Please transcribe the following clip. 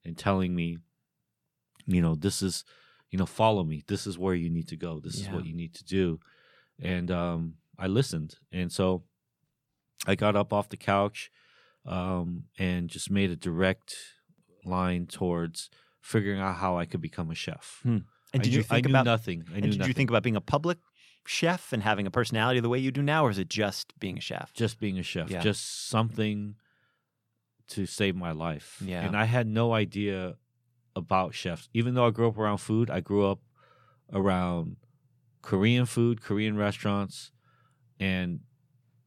and telling me you know this is you know follow me this is where you need to go this yeah. is what you need to do and um i listened and so i got up off the couch um and just made a direct line towards figuring out how i could become a chef hmm. and I did ju- you think I about knew nothing I and knew did nothing. you think about being a public chef and having a personality the way you do now or is it just being a chef? Just being a chef. Yeah. Just something to save my life. Yeah, And I had no idea about chefs. Even though I grew up around food, I grew up around Korean food, Korean restaurants and